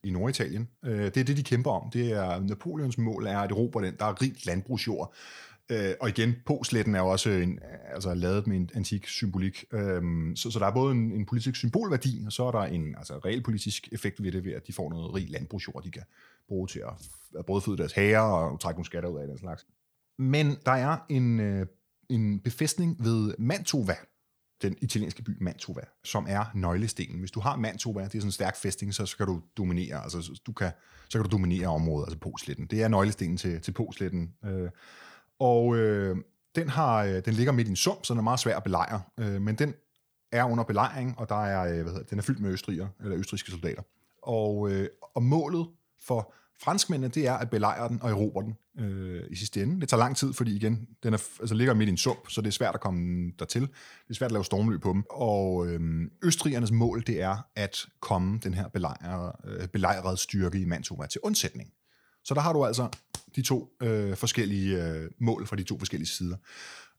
i Norditalien. Øh, det er det de kæmper om. Det er Napoleons mål er at de erobre den, der er rigt landbrugsjord. Øh, og igen, på er også en, altså, lavet med en antik symbolik. Øhm, så, så, der er både en, en, politisk symbolværdi, og så er der en altså, real politisk effekt ved det, ved at de får noget rig landbrugsjord, de kan bruge til at, f- at brødføde deres hære og trække nogle skatter ud af den slags. Men der er en, øh, en befæstning ved Mantova, den italienske by Mantova, som er nøglestenen. Hvis du har Mantova, det er sådan en stærk fæstning, så, så kan du dominere, altså, så, du kan, så kan du dominere området, altså posletten. Det er nøglestenen til, til posletten. Øh, og øh, den, har, øh, den ligger midt i en sump, så den er meget svær at belejre. Øh, men den er under belejring, og der er, øh, hvad hedder, den er fyldt med østrigere, eller østrigske soldater. Og, øh, og målet for franskmændene, det er at belejre den og erobre den øh, i sidste ende. Det tager lang tid, fordi igen, den er, altså ligger midt i en sump, så det er svært at komme dertil. Det er svært at lave stormløb på dem. Og øh, østrigernes mål, det er at komme den her belejre, øh, belejrede styrke i Mantua til undsætning. Så der har du altså de to øh, forskellige øh, mål fra de to forskellige sider.